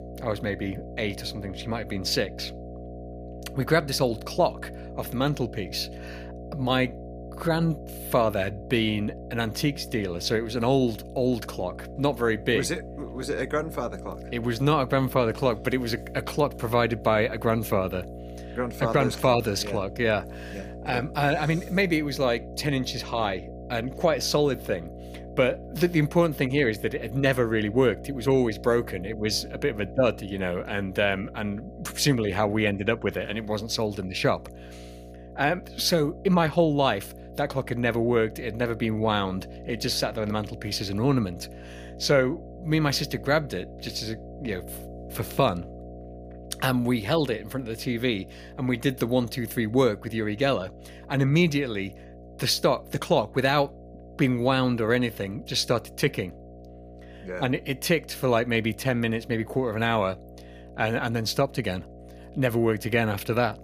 i was maybe eight or something she might have been six we grabbed this old clock off the mantelpiece my grandfather had been an antiques dealer so it was an old old clock not very big was it was it a grandfather clock it was not a grandfather clock but it was a, a clock provided by a grandfather grandfather's a grandfather's, grandfather's clock yeah yeah, yeah. yeah. yeah. Um, i mean maybe it was like 10 inches high and quite a solid thing but the, the important thing here is that it had never really worked it was always broken it was a bit of a dud you know and um and presumably how we ended up with it and it wasn't sold in the shop um so in my whole life that clock had never worked it had never been wound it just sat there on the mantelpiece as an ornament so me and my sister grabbed it just as a, you know f- for fun and we held it in front of the tv and we did the one two three work with yuri geller and immediately the stop, the clock without being wound or anything just started ticking. Yeah. And it, it ticked for like maybe 10 minutes, maybe a quarter of an hour, and, and then stopped again. Never worked again after that.